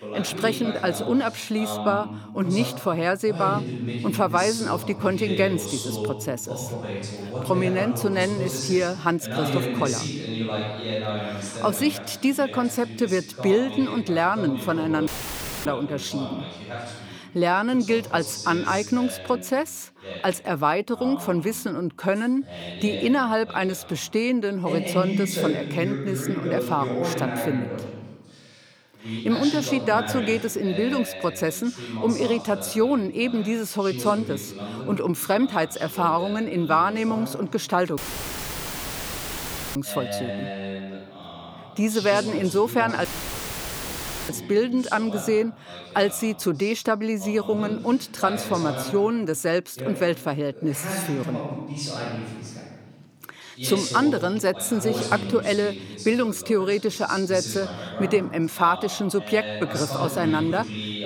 entsprechend als unabschließbar und nicht vorhersehbar und verweisen auf die Kontingenz dieses Prozesses. Prominent zu nennen ist hier Hans-Christoph Koller. Aus Sicht dieser Konzepte wird Bilden und Lernen voneinander unterschieden. Lernen gilt als Aneignungsprozess, als Erweiterung von Wissen und Können, die innerhalb eines bestehenden Horizontes von Erkenntnissen und Erfahrungen stattfindet. Im Unterschied dazu geht es in Bildungsprozessen um Irritationen eben dieses Horizontes und um Fremdheitserfahrungen in Wahrnehmungs und Gestaltungsvollzügen. Diese werden insofern als bildend angesehen, als sie zu Destabilisierungen und Transformationen des Selbst- und Weltverhältnisses führen. Zum anderen setzen sich aktuelle bildungstheoretische Ansätze mit dem emphatischen Subjektbegriff auseinander,